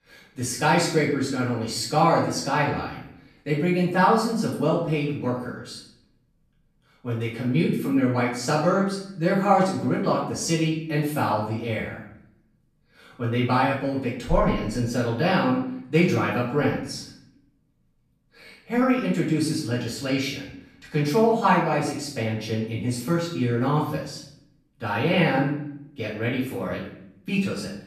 The skyscrapers not only scar the skyline, they bring in thousands of well paid workers. When they commute from their white suburbs, their cars gridlock the city and foul the air. When they buy up old Victorians and settle down, they drive up rents. Harry introduces legislation to control high rise expansion in his first year in office. Diane, get ready for it, vetoes it.